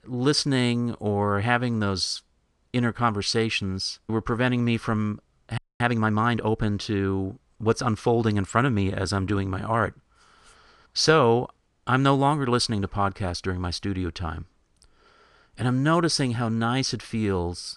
listening or having those inner conversations were preventing me from having my mind open to. What's unfolding in front of me as I'm doing my art? So, I'm no longer listening to podcasts during my studio time. And I'm noticing how nice it feels